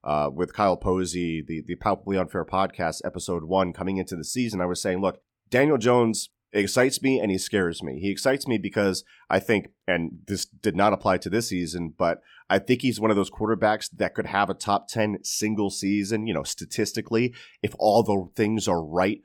uh, with Kyle Posey, the, the Palpably Unfair podcast, episode one coming into the season. I was saying, look, Daniel Jones excites me and he scares me. He excites me because I think and this did not apply to this season, but I think he's one of those quarterbacks that could have a top 10 single season. You know, statistically, if all the things are right